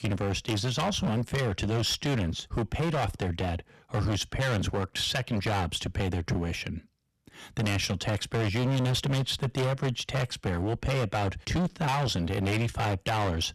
universities is also unfair to those students who paid off their debt or whose parents worked second jobs to pay their tuition. The National Taxpayers Union estimates that the average taxpayer will pay about